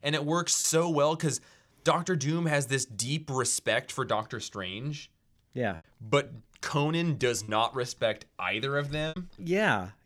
and it works so well because... Doctor Doom has this deep respect for Doctor Strange. Yeah. But Conan does not respect either of them. Yeah.